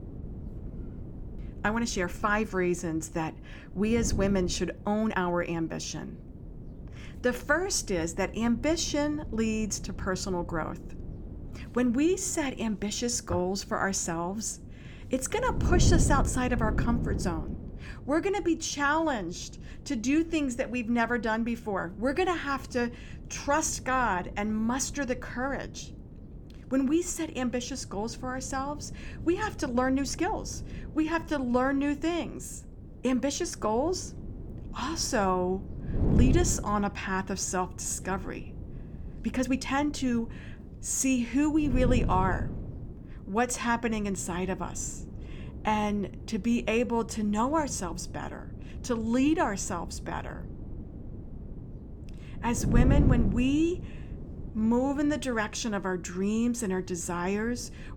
I want to share five reasons that we as women should own our ambition. The first is that ambition leads to personal growth. When we set ambitious goals for ourselves, it's going to push us outside of our comfort zone. We're going to be challenged to do things that we've never done before. We're going to have to trust God and muster the courage. When we set ambitious goals for ourselves, we have to learn new skills. We have to learn new things. Ambitious goals also lead us on a path of self discovery because we tend to see who we really are, what's happening inside of us. And to be able to know ourselves better, to lead ourselves better. As women, when we move in the direction of our dreams and our desires,